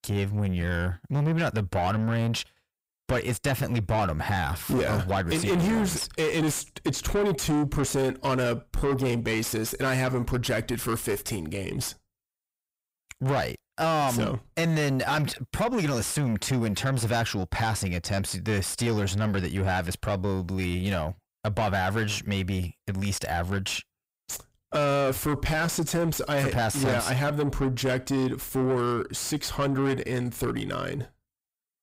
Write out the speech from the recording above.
give when you're well, maybe not the bottom range, but it's definitely bottom half, yeah. Of wide receiver and, and here's ones. and it's it's twenty two percent on a per game basis, and I have him projected for fifteen games, right. Um so. and then I'm probably going to assume too in terms of actual passing attempts the Steelers number that you have is probably, you know, above average, maybe at least average. Uh for pass attempts, for past I attempts. yeah, I have them projected for